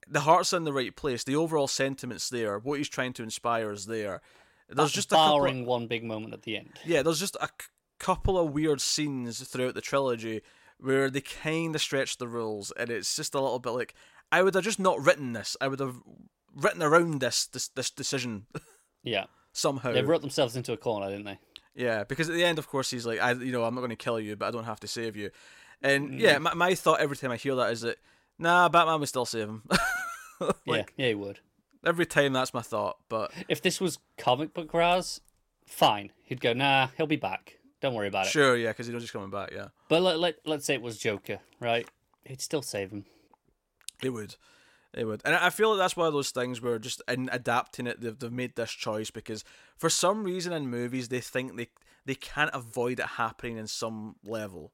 the heart's in the right place. The overall sentiment's there. What he's trying to inspire is there. There's That's just a of, one big moment at the end. Yeah, there's just a c- couple of weird scenes throughout the trilogy. Where they kind of stretch the rules, and it's just a little bit like I would have just not written this. I would have written around this this this decision. Yeah. somehow they wrote themselves into a corner, didn't they? Yeah, because at the end, of course, he's like, I, you know, I'm not going to kill you, but I don't have to save you. And mm-hmm. yeah, my, my thought every time I hear that is that, nah, Batman would still save him. like, yeah. Yeah, he would. Every time that's my thought, but if this was comic book Raz, fine, he'd go, nah, he'll be back. Don't worry about it. Sure, yeah, because he he's just coming back, yeah. But let let us say it was Joker, right? he would still save him. It would, it would, and I feel that like that's one of those things where just in adapting it, they've they've made this choice because for some reason in movies they think they they can't avoid it happening in some level,